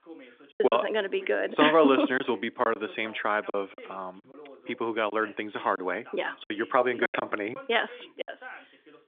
this, this well, isn't going to be good some of our listeners will be part of the same tribe of um people who got to learn things the hard way yeah so you're probably in good right. company yes yes